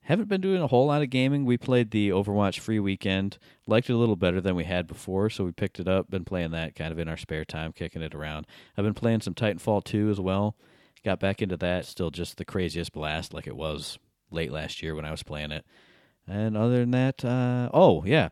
Haven't been doing a whole lot of gaming. We played the Overwatch free weekend. Liked it a little better than we had before, so we picked it up. Been playing that kind of in our spare time, kicking it around. I've been playing some Titanfall 2 as well. Got back into that. Still just the craziest blast like it was late last year when I was playing it. And other than that, uh, oh, yeah.